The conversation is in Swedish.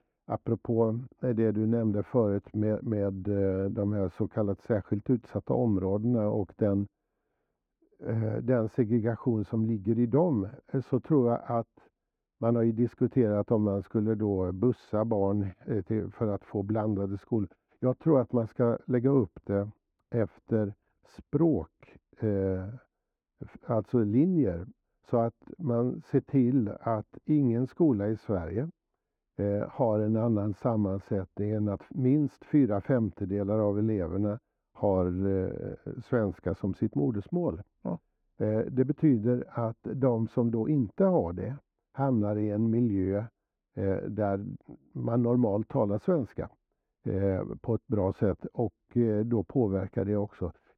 Apropos det du nämnde förut med, med de här så kallat särskilt utsatta områdena och den, den segregation som ligger i dem så tror jag att man har ju diskuterat om man skulle då bussa barn för att få blandade skolor. Jag tror att man ska lägga upp det efter språk, alltså linjer så att man ser till att ingen skola i Sverige Eh, har en annan sammansättning än att minst fyra femtedelar av eleverna har eh, svenska som sitt modersmål. Ja. Eh, det betyder att de som då inte har det hamnar i en miljö eh, där man normalt talar svenska eh, på ett bra sätt, och eh, då påverkar det också.